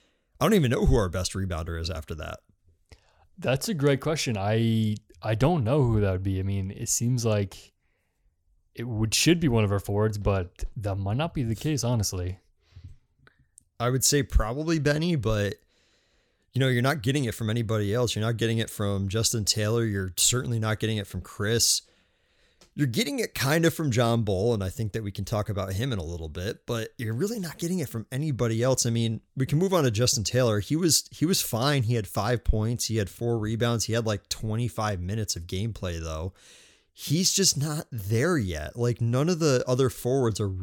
I don't even know who our best rebounder is after that. That's a great question. I I don't know who that would be. I mean, it seems like it would should be one of our forwards, but that might not be the case, honestly. I would say probably, Benny, but you know, you're not getting it from anybody else. You're not getting it from Justin Taylor. You're certainly not getting it from Chris. You're getting it kind of from John Bull, and I think that we can talk about him in a little bit. But you're really not getting it from anybody else. I mean, we can move on to Justin Taylor. He was he was fine. He had five points. He had four rebounds. He had like 25 minutes of gameplay, though. He's just not there yet. Like none of the other forwards are